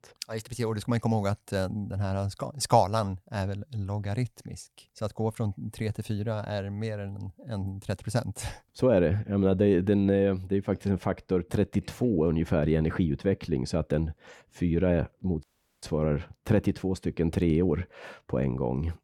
Ja, just det, och det ska man komma ihåg att eh, den här sk- skalan är väl logaritmisk. Så att gå från 3 till 4 är mer än, än 30 procent. Så är det. Jag menar, det, den, det är ju faktiskt en faktor 32 ungefär i energiutveckling så att en 4 motsvarar 32 stycken 3-år på en gång.